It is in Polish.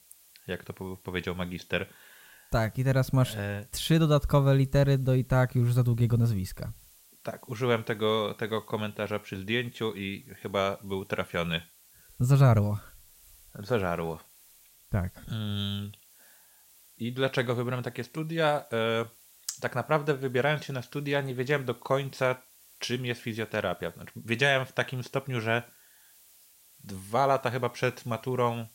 jak to powiedział magister. Tak, i teraz masz e, trzy dodatkowe litery do i tak już za długiego nazwiska. Tak, użyłem tego, tego komentarza przy zdjęciu i chyba był trafiony. Zażarło. Zażarło. Tak. Mm. I dlaczego wybrałem takie studia? Tak naprawdę, wybierając się na studia, nie wiedziałem do końca, czym jest fizjoterapia. Znaczy, wiedziałem w takim stopniu, że dwa lata chyba przed maturą